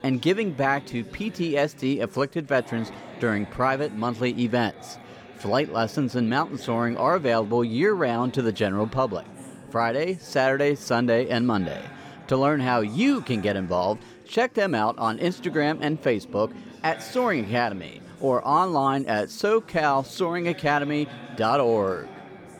and giving back to ptsd-afflicted veterans during private monthly events flight lessons and mountain soaring are available year-round to the general public Friday, Saturday, Sunday, and Monday. To learn how you can get involved, check them out on Instagram and Facebook at Soaring Academy or online at SoCalSoaringAcademy.org.